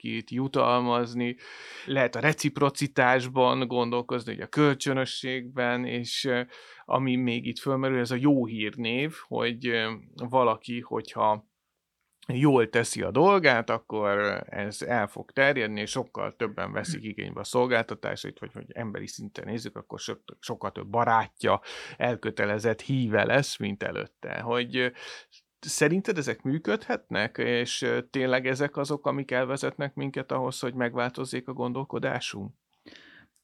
jutalmazni, lehet a reciprocitásban gondolkozni, ugye a kölcsönösségben, és ami még itt fölmerül, ez a jó hírnév, hogy valaki, hogyha Jól teszi a dolgát, akkor ez el fog terjedni, és sokkal többen veszik igénybe a szolgáltatásait, vagy hogy emberi szinten nézzük, akkor so- sokkal több barátja, elkötelezett híve lesz, mint előtte. Hogy szerinted ezek működhetnek, és tényleg ezek azok, amik elvezetnek minket ahhoz, hogy megváltozzék a gondolkodásunk?